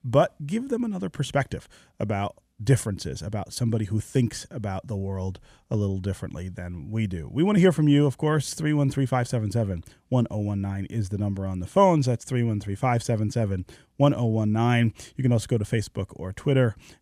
but give them another perspective about. Differences about somebody who thinks about the world a little differently than we do. We want to hear from you, of course. 313 577 1019 is the number on the phones. That's 313 1019. You can also go to Facebook or Twitter